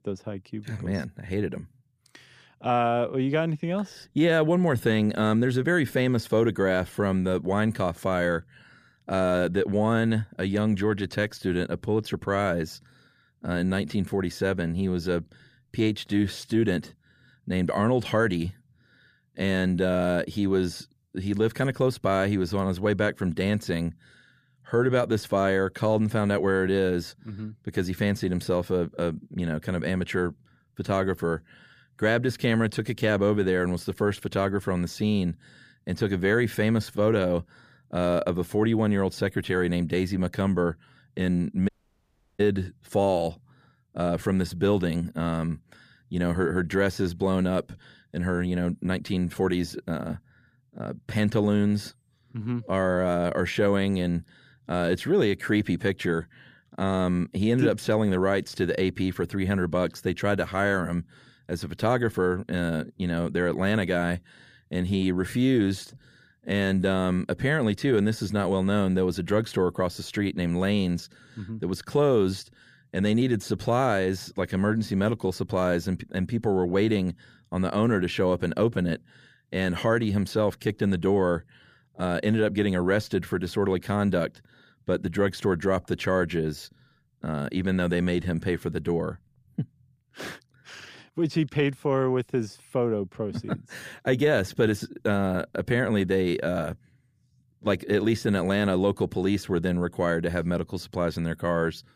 those high cubes. Oh, man, I hated them. Uh, well, you got anything else? Yeah, one more thing. Um, there's a very famous photograph from the Weinkauf fire uh, that won a young Georgia Tech student a Pulitzer Prize uh, in 1947. He was a PhD student named Arnold Hardy, and uh, he was he lived kind of close by. He was on his way back from dancing, heard about this fire, called and found out where it is mm-hmm. because he fancied himself a, a you know kind of amateur photographer. Grabbed his camera, took a cab over there, and was the first photographer on the scene, and took a very famous photo uh, of a forty-one-year-old secretary named Daisy McCumber in mid-fall uh, from this building. Um, you know, her, her dress is blown up, and her you know nineteen forties uh, uh, pantaloons mm-hmm. are uh, are showing, and uh, it's really a creepy picture. Um, he ended yeah. up selling the rights to the AP for three hundred bucks. They tried to hire him. As a photographer, uh, you know, their Atlanta guy, and he refused. And um, apparently, too, and this is not well known, there was a drugstore across the street named Lane's mm-hmm. that was closed, and they needed supplies, like emergency medical supplies, and, p- and people were waiting on the owner to show up and open it. And Hardy himself kicked in the door, uh, ended up getting arrested for disorderly conduct, but the drugstore dropped the charges, uh, even though they made him pay for the door. Which he paid for with his photo proceeds, I guess. But it's uh, apparently they, uh, like at least in Atlanta, local police were then required to have medical supplies in their cars